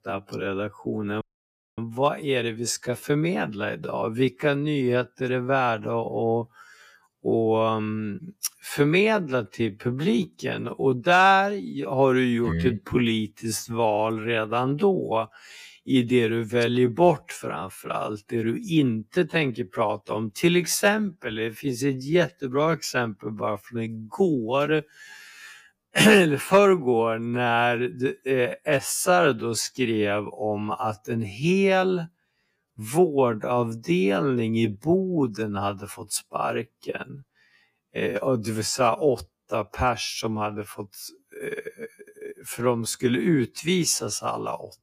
där på redaktionen. Vad är det vi ska förmedla idag? Vilka nyheter är det värda att, att, att förmedla till publiken? Och där har du gjort mm. ett politiskt val redan då, i det du väljer bort framförallt, allt, det du inte tänker prata om. Till exempel, det finns ett jättebra exempel bara från igår, eller förrgår, när SR då skrev om att en hel vårdavdelning i Boden hade fått sparken. Och det vill säga åtta pers, som hade fått, för de skulle utvisas alla